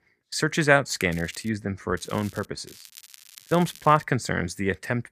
searches out scanners to use them for its own purposes. The film's plot concerns the attempt